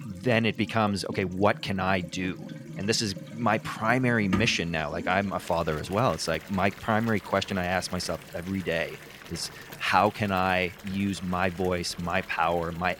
then it becomes okay what can i do and this is my primary mission now like i'm a father as well it's like my primary question i ask myself every day is how can i use my voice my power my